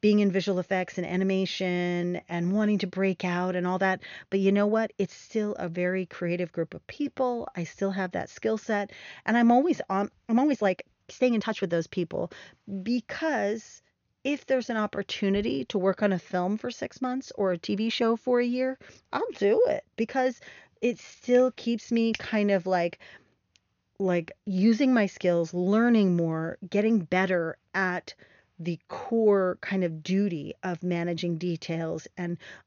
in visual effects and animation and wanting to break out and all that but you know what it's still a very creative group of people i still have that skill set and i'm always i'm always like staying in touch with those people because if there's an opportunity to work on a film for six months or a tv show for a year i'll do it because it still keeps me kind of like like using my skills learning more getting better at the core kind of duty of managing details and